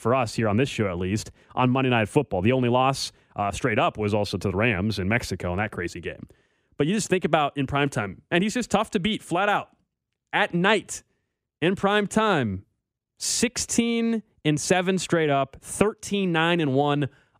us here on this show at least on monday night football the only loss uh, straight up was also to the rams in mexico in that crazy game but you just think about in prime time and he's just tough to beat flat out at night in prime time 16 in 7 straight up 13 9 and 1